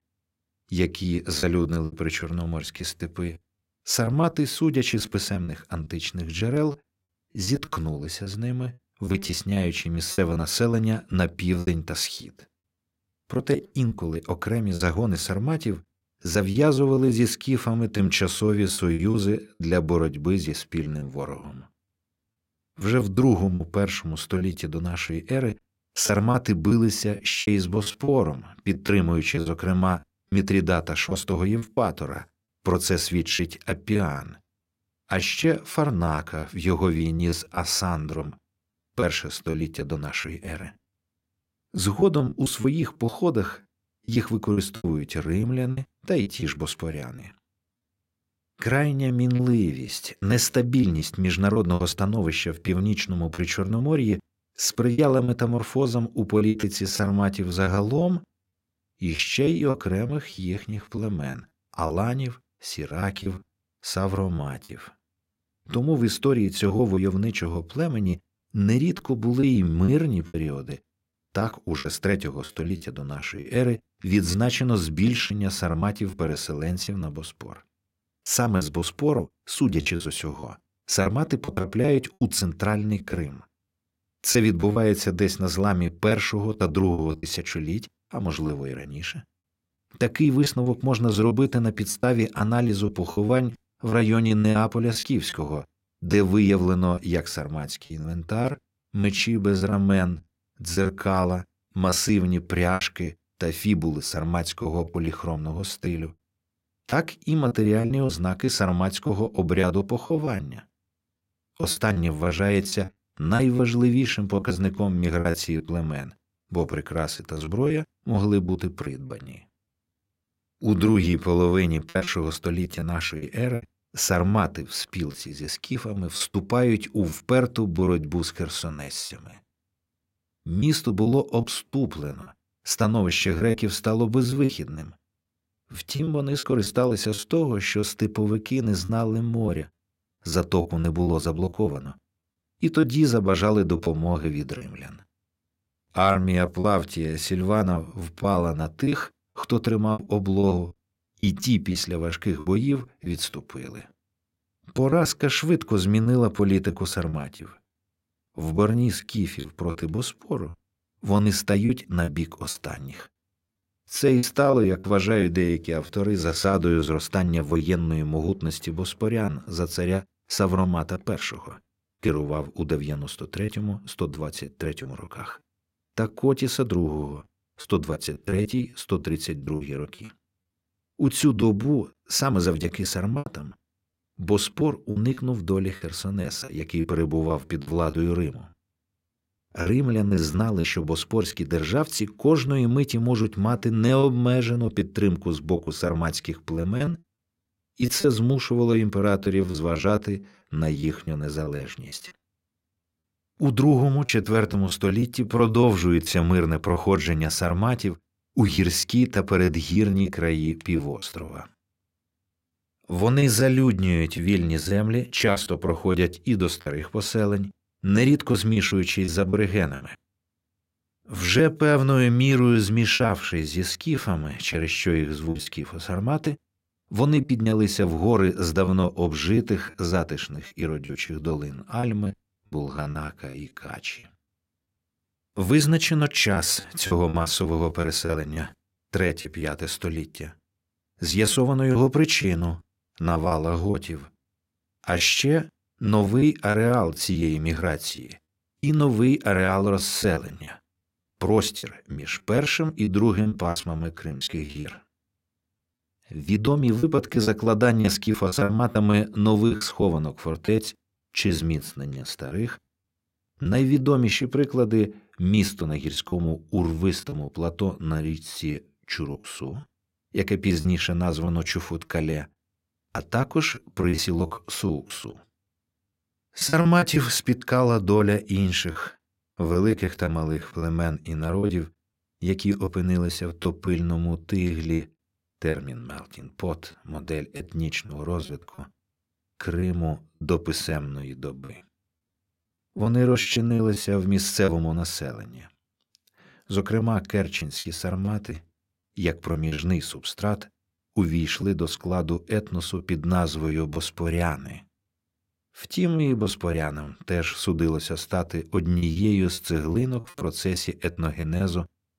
які залюднили при чорноморські степи, сармати, судячи з писемних античних джерел, зіткнулися з ними, витісняючи місцеве населення на південь та схід. Проте інколи окремі загони сарматів. Зав'язували зі скіфами тимчасові союзи для боротьби зі спільним ворогом, вже в Другому першому столітті до нашої ери Сармати билися ще з Боспором, підтримуючи, зокрема, Мітрідата VI Євпатора. Про це свідчить Апіан, а ще Фарнака в його війні з Асандром, перше століття до нашої ери. Згодом у своїх походах їх використовують римляни. Та й ті ж боспоряни, крайня мінливість, нестабільність міжнародного становища в північному Причорномор'ї сприяли метаморфозам у політиці сарматів загалом і ще й окремих їхніх племен аланів, сіраків, савроматів. Тому в історії цього войовничого племені нерідко були й мирні періоди так уже з 3-го століття до нашої ери. Відзначено збільшення сарматів переселенців на боспор. Саме з боспору, судячи з усього, сармати потрапляють у центральний Крим. Це відбувається десь на зламі першого та другого тисячоліть, а можливо і раніше. Такий висновок можна зробити на підставі аналізу поховань в районі Неаполя Скіфського, де виявлено як сарматський інвентар, мечі без рамен, дзеркала, масивні пряжки – та фібули сарматського поліхромного стилю, так і матеріальні ознаки сарматського обряду поховання. Останнє вважається найважливішим показником міграції племен, бо прикраси та зброя могли бути придбані у другій половині першого століття нашої ери сармати в спілці зі скіфами вступають у вперту боротьбу з херсонесцями. Місто було обступлено. Становище греків стало безвихідним. Втім, вони скористалися з того, що степовики не знали моря, затоку не було заблоковано, і тоді забажали допомоги від римлян. Армія Плавтія Сільвана впала на тих, хто тримав облогу, і ті після важких боїв відступили. Поразка швидко змінила політику сарматів в борні скіфів проти боспору. Вони стають на бік останніх. Це й стало, як вважають деякі автори, засадою зростання воєнної могутності Боспорян за царя Савромата І керував у 93, 123 роках, та Котіса ІІ, 123-132 роки. У цю добу, саме завдяки Сарматам, Боспор уникнув долі Херсонеса, який перебував під владою Риму. Римляни знали, що боспорські державці кожної миті можуть мати необмежену підтримку з боку сарматських племен, і це змушувало імператорів зважати на їхню незалежність. У Другому, IV столітті продовжується мирне проходження сарматів у гірські та передгірні краї півострова. Вони залюднюють вільні землі, часто проходять і до старих поселень. Нерідко змішуючись з аборигенами, вже певною мірою змішавшись зі скіфами, через що їх звуть скіфосармати, вони піднялися в гори з давно обжитих затишних і родючих долин Альми, Булганака і Качі. Визначено час цього масового переселення третє п'яте століття, з'ясовано його причину навала готів, а ще. Новий ареал цієї міграції, і новий ареал розселення, простір між першим і другим пасмами Кримських гір. Відомі випадки закладання скіфосарматами нових схованок фортець чи зміцнення старих, найвідоміші приклади місто на гірському урвистому плато на річці Чуруксу, яке пізніше названо Чуфуткале, а також присілок сууксу. Сарматів спіткала доля інших великих та малих племен і народів, які опинилися в топильному тиглі, термін Мелтінпот, модель етнічного розвитку Криму до писемної доби. Вони розчинилися в місцевому населенні. Зокрема, керченські сармати, як проміжний субстрат, увійшли до складу етносу під назвою Боспоряни. Втім, і боспорянам теж судилося стати однією з цеглинок в процесі етногенезу